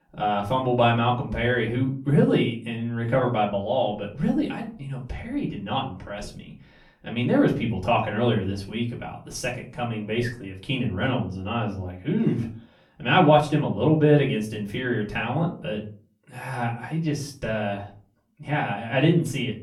uh fumble by Malcolm Perry who really and recovered by Bilal, but really I you know Perry did not impress me i mean there was people talking earlier this week about the second coming basically of Keenan Reynolds and I was like ooh. i mean i watched him a little bit against inferior talent but uh, i just uh, yeah i didn't see it